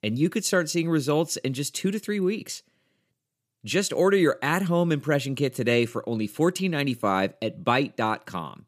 and you could start seeing results in just two to three weeks. Just order your at home impression kit today for only $14.95 at bite.com.